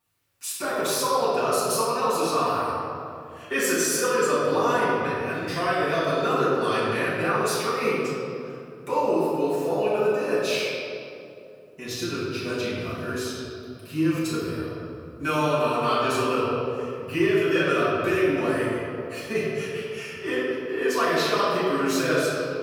speck of sawdust in someone else's eye. It's as silly as a blind man trying to help another blind man down the street. Both will fall into the ditch. Instead of judging others, give to them. No, no, not just a little. Give to them in a big way. it, it's like a shopkeeper who says,